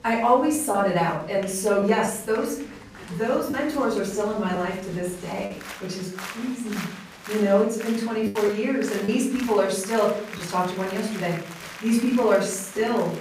i always sought it out and so yes those those mentors are still in my life to this day which is crazy you know it's been 24 years and these people are still i just talked to one yesterday these people are still